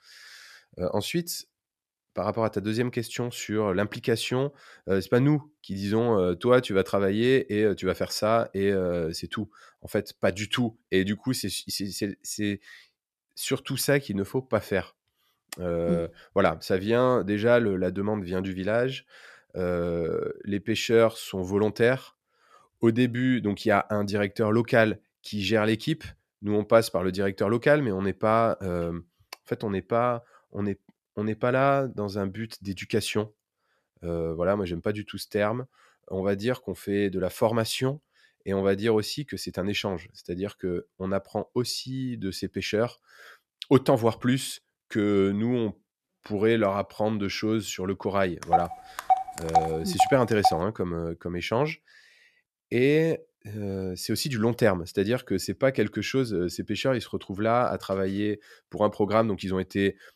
Euh, ensuite, par rapport à ta deuxième question sur l'implication, euh, ce n'est pas nous qui disons, euh, toi, tu vas travailler et euh, tu vas faire ça et euh, c'est tout. En fait, pas du tout. Et du coup, c'est... c'est, c'est, c'est, c'est Surtout ça qu'il ne faut pas faire. Euh, mmh. Voilà, ça vient déjà le, la demande vient du village. Euh, les pêcheurs sont volontaires. Au début, donc il y a un directeur local qui gère l'équipe. Nous on passe par le directeur local, mais on n'est pas, euh, en fait on n'est pas, on, est, on est pas là dans un but d'éducation. Euh, voilà, moi j'aime pas du tout ce terme. On va dire qu'on fait de la formation. Et on va dire aussi que c'est un échange, c'est-à-dire que on apprend aussi de ces pêcheurs autant, voire plus, que nous on pourrait leur apprendre de choses sur le corail. Voilà, euh, mmh. c'est super intéressant hein, comme comme échange. Et euh, c'est aussi du long terme, c'est-à-dire que c'est pas quelque chose. Ces pêcheurs, ils se retrouvent là à travailler pour un programme, donc ils ont été